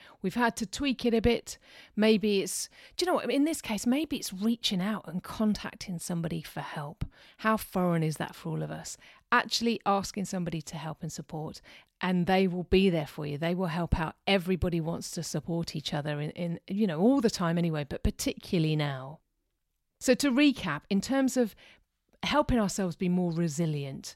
we've had to tweak it a bit maybe it's do you know what in this case maybe it's reaching out and contacting somebody for help how foreign is that for all of us actually asking somebody to help and support and they will be there for you they will help out everybody wants to support each other in, in you know all the time anyway but particularly now so to recap in terms of helping ourselves be more resilient